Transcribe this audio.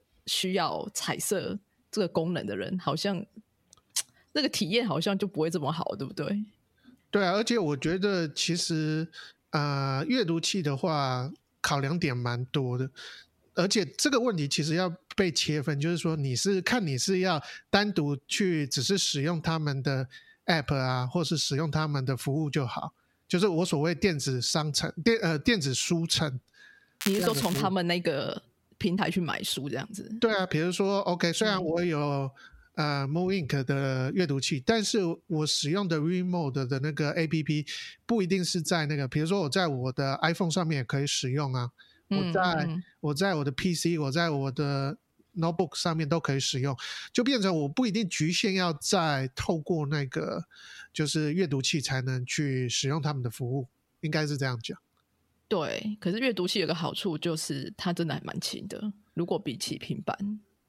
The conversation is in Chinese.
需要彩色。这个功能的人好像那个体验好像就不会这么好，对不对？对啊，而且我觉得其实呃阅读器的话考量点蛮多的，而且这个问题其实要被切分，就是说你是看你是要单独去只是使用他们的 app 啊，或是使用他们的服务就好，就是我所谓电子商城电呃电子书城，你是说从他们那个？平台去买书这样子，对啊，比如说，OK，虽然我有、嗯、呃 m o o i n k 的阅读器，但是我使用的 r e Mode 的那个 APP 不一定是在那个，比如说我在我的 iPhone 上面也可以使用啊，嗯嗯我在我在我的 PC，我在我的 Notebook 上面都可以使用，就变成我不一定局限要在透过那个就是阅读器才能去使用他们的服务，应该是这样讲。对，可是阅读器有个好处，就是它真的还蛮轻的。如果比起平板，嗯